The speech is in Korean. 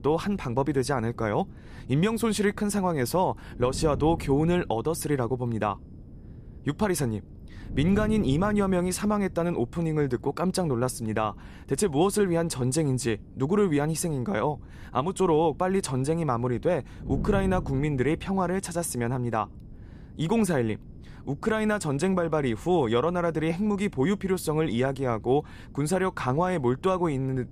한 방법이 되지 않을까요? 인명 손실이 큰 상황에서 러시아도 교훈을 얻었으리라고 봅니다. 6824님, 민간인 2만여 명이 사망했다는 오프닝을 듣고 깜짝 놀랐습니다. 대체 무엇을 위한 전쟁인지 누구를 위한 희생인가요? 아무쪼록 빨리 전쟁이 마무리돼 우크라이나 국민들의 평화를 찾았으면 합니다. 2041님 우크라이나 전쟁 발발 이후 여러 나라들이 핵무기 보유 필요성을 이야기하고 군사력 강화에 몰두하고